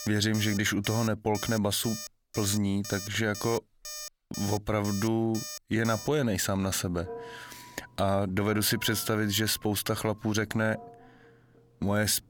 věřím, že když u toho nepolkne basu plzní, takže jako opravdu je napojený sám na sebe. A dovedu si představit, že spousta chlapů řekne, moje